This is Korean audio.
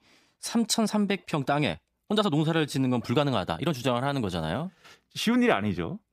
3,300평 땅에 혼자서 농사를 짓는건 불가능하다. 이런 주장을 하는 거잖아요. 쉬운 일이 아니죠.